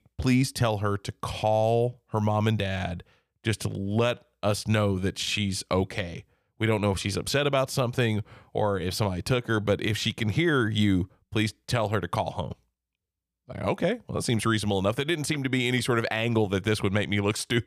please tell her to call her mom and dad just to let us know that she's okay? We don't know if she's upset about something or if somebody took her, but if she can hear you, Please tell her to call home. Like, okay. Well, that seems reasonable enough. There didn't seem to be any sort of angle that this would make me look